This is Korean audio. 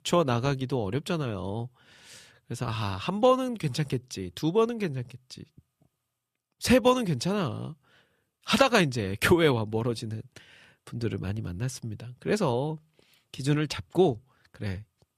나가기도 어렵잖아요 그래서 아한 번은 괜찮겠지 두 번은 괜찮겠지 세 번은 괜찮아 하다가 이제 교회와 멀어지는 분들을 많이 만났습니다 그래서 기준을 잡고 그래